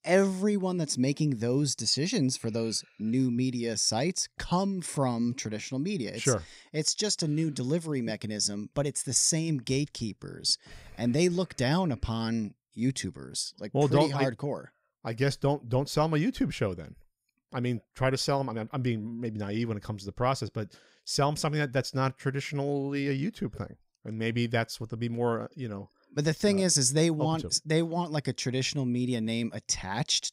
everyone that's making those decisions for those new media sites come from traditional media. It's, sure. It's just a new delivery mechanism, but it's the same gatekeepers and they look down upon YouTubers like well, pretty don't, hardcore. I, I guess don't don't sell them a YouTube show then. I mean, try to sell them I mean, I'm, I'm being maybe naive when it comes to the process, but sell them something that, that's not traditionally a YouTube thing. And maybe that's what'll be more, you know, but the thing uh, is is they want they want like a traditional media name attached